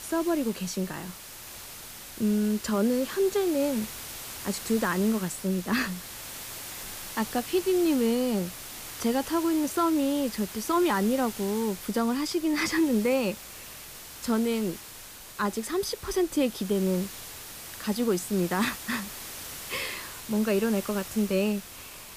써버리고 계신가요? 음, 저는 현재는 아직 둘다 아닌 것 같습니다. 아까 PD님은 제가 타고 있는 썸이 절대 썸이 아니라고 부정을 하시긴 하셨는데 저는 아직 30%의 기대는 가지고 있습니다. 뭔가 일어날 것 같은데